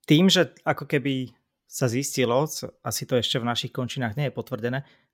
tým, že ako keby sa zistilo, asi to ešte v našich končinách nie je potvrdené,